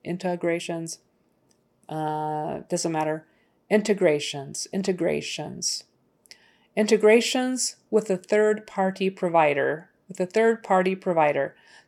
integrations, uh, doesn't matter. Integrations, integrations, integrations with a third party provider with a third party provider.